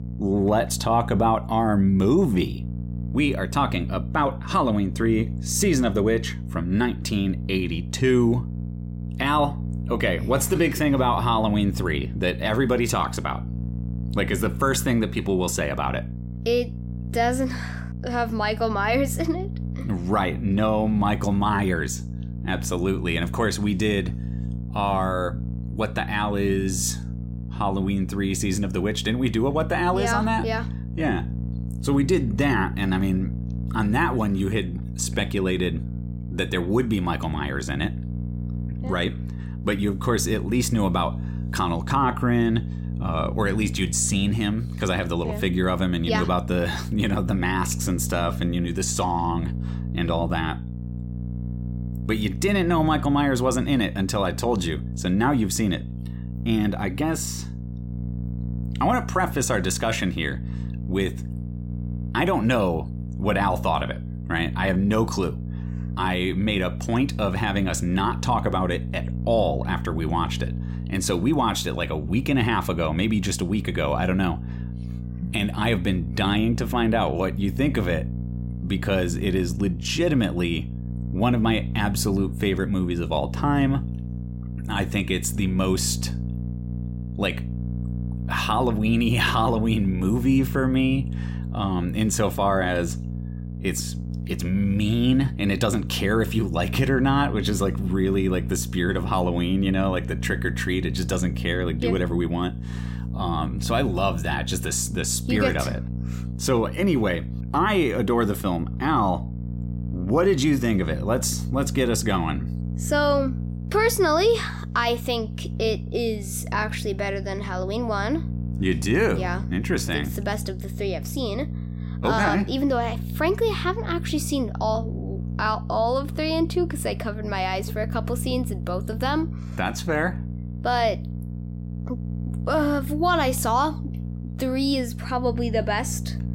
let's talk about our movie. We are talking about Halloween 3 Season of the Witch from 1982. Al, okay, what's the big thing about Halloween 3 that everybody talks about? Like, is the first thing that people will say about it? It doesn't have Michael Myers in it. right, no Michael Myers. Absolutely. And of course, we did our What the Al is Halloween 3 Season of the Witch. Didn't we do a What the Al is yeah, on that? Yeah. Yeah. So we did that, and I mean, on that one, you had speculated that there would be Michael Myers in it, yeah. right? But you, of course, at least knew about Connell Cochran, uh, or at least you'd seen him because I have the little yeah. figure of him, and you yeah. knew about the, you know, the masks and stuff, and you knew the song and all that. But you didn't know Michael Myers wasn't in it until I told you. So now you've seen it, and I guess I want to preface our discussion here with. I don't know what Al thought of it, right? I have no clue. I made a point of having us not talk about it at all after we watched it. And so we watched it like a week and a half ago, maybe just a week ago, I don't know. And I have been dying to find out what you think of it because it is legitimately one of my absolute favorite movies of all time. I think it's the most like Halloweeny Halloween movie for me. Um, In so as it's it's mean and it doesn't care if you like it or not, which is like really like the spirit of Halloween, you know, like the trick or treat. It just doesn't care, like yeah. do whatever we want. Um, so I love that, just this the spirit get- of it. So anyway, I adore the film. Al, what did you think of it? Let's let's get us going. So personally, I think it is actually better than Halloween one. You do, yeah. Interesting. Think it's the best of the three I've seen. Okay. Uh, even though I, frankly, haven't actually seen all all of three and two because I covered my eyes for a couple scenes in both of them. That's fair. But uh, of what I saw, three is probably the best.